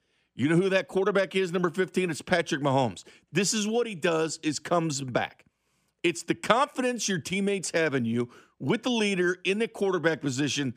You know who that quarterback is? Number fifteen. It's Patrick Mahomes. This is what he does. Is comes back. It's the confidence your teammates have in you. With the leader in the quarterback position